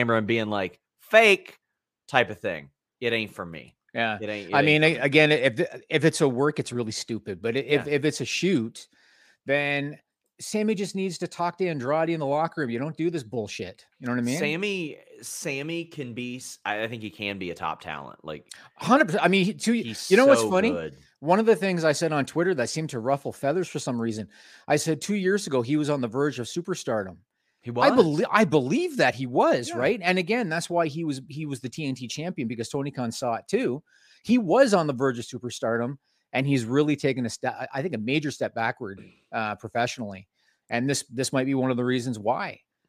and being like, fake type of thing. It ain't for me. Yeah, it ain't, it I ain't mean, something. again, if if it's a work, it's really stupid. But it, yeah. if if it's a shoot, then Sammy just needs to talk to Andrade in the locker room. You don't do this bullshit. You know what I mean? Sammy, Sammy can be. I think he can be a top talent. Like hundred. percent. I mean, he, two You know so what's funny? Good. One of the things I said on Twitter that seemed to ruffle feathers for some reason. I said two years ago he was on the verge of superstardom. He was. I believe I believe that he was yeah. right, and again, that's why he was he was the TNT champion because Tony Khan saw it too. He was on the verge of superstardom, and he's really taken a step—I think—a major step backward uh professionally, and this this might be one of the reasons why.